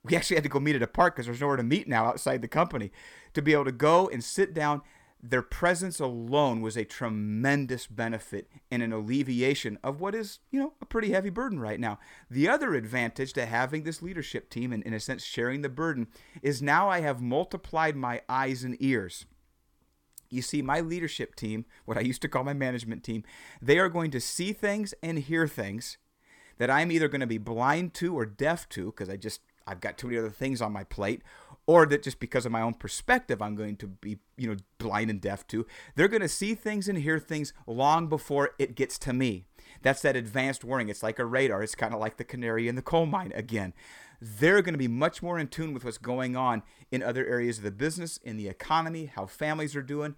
we actually had to go meet at a park because there's nowhere to meet now outside the company to be able to go and sit down. Their presence alone was a tremendous benefit and an alleviation of what is, you know, a pretty heavy burden right now. The other advantage to having this leadership team and in a sense sharing the burden is now I have multiplied my eyes and ears. You see my leadership team, what I used to call my management team, they are going to see things and hear things. That I'm either going to be blind to or deaf to, because I just I've got too many other things on my plate, or that just because of my own perspective, I'm going to be, you know, blind and deaf to. They're gonna see things and hear things long before it gets to me. That's that advanced warning. It's like a radar, it's kind of like the canary in the coal mine again. They're gonna be much more in tune with what's going on in other areas of the business, in the economy, how families are doing,